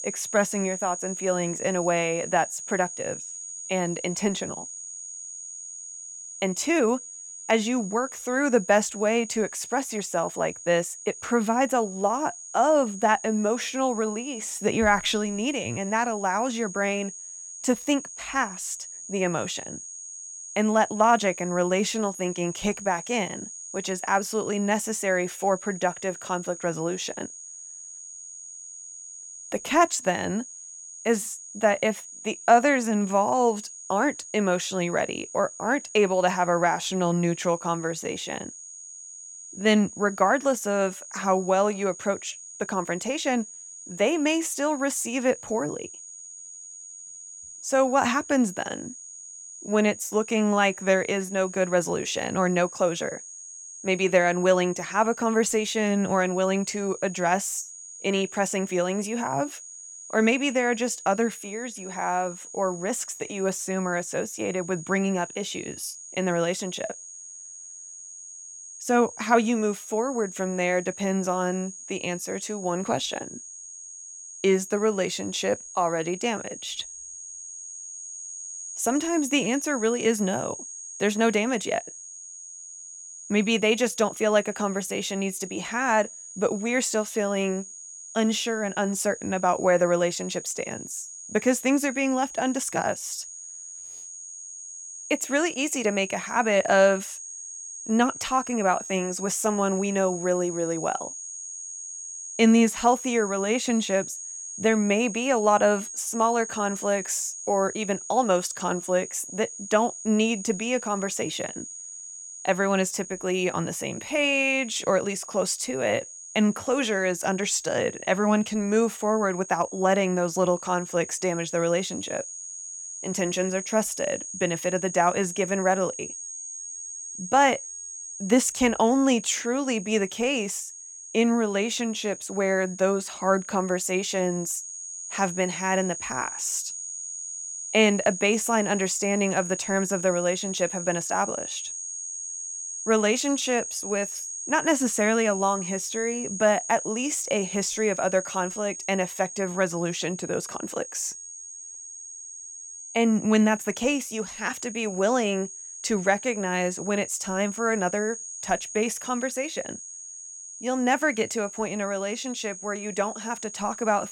expressing your thoughts and feelings in a way that's productive and intentional. And two, as you work through the best way to express yourself like this, it provides a lot of that emotional release that you're actually needing. And that allows your brain to think past the emotion and let logic and relational thinking kick back in, which is absolutely necessary for productive conflict resolution. The catch then is that if the others involved, Aren't emotionally ready or aren't able to have a rational, neutral conversation, then, regardless of how well you approach the confrontation, they may still receive it poorly. So, what happens then when it's looking like there is no good resolution or no closure? Maybe they're unwilling to have a conversation or unwilling to address any pressing feelings you have. Or maybe there are just other fears you have or risks that you assume are associated with bringing up issues in the relationship. So, how you move forward from there depends on the answer to one question Is the relationship already damaged? Sometimes the answer really is no, there's no damage yet. Maybe they just don't feel like a conversation needs to be had, but we're still feeling. Unsure and uncertain about where the relationship stands because things are being left undiscussed. It's really easy to make a habit of not talking about things with someone we know really, really well. In these healthier relationships, there may be a lot of smaller conflicts or even almost conflicts that don't need to be a conversation. Everyone is typically on the same page or at least close to it enclosure is understood everyone can move forward without letting those little conflicts damage the relationship intentions are trusted benefit of the doubt is given readily but this can only truly be the case in relationships where those hard conversations have been had in the past and a baseline understanding of the terms of the relationship have been established relationships with not necessarily a long history, but at least a history of other conflict and effective resolution to those conflicts. And when that's the case, you have to be willing to recognize when it's time for another touch based conversation. You'll never get to a point in a relationship where you don't have to talk about